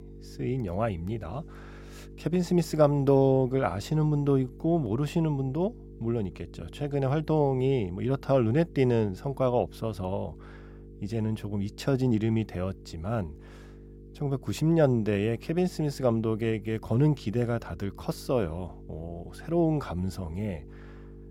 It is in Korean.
쓰인 영화입니다. 케빈 스미스 감독을 아시는 분도 있고 모르시는 분도 물론 있겠죠. 최근의 활동이 뭐 이렇다 할 눈에 띄는 성과가 없어서 이제는 조금 잊혀진 이름이 되었지만 1990년대에 케빈 스미스 감독에게 거는 기대가 다들 컸어요. 오, 새로운 감성에